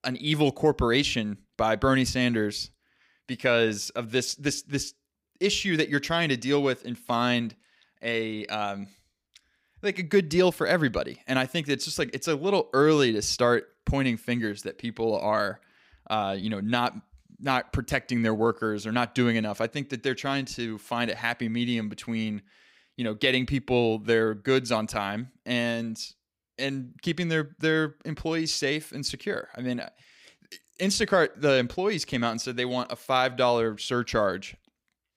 an evil corporation by bernie sanders because of this this this issue that you're trying to deal with and find a um, like a good deal for everybody and i think that it's just like it's a little early to start pointing fingers that people are uh, you know not not protecting their workers or not doing enough. I think that they're trying to find a happy medium between you know getting people their goods on time and and keeping their their employees safe and secure. I mean Instacart the employees came out and said they want a five dollar surcharge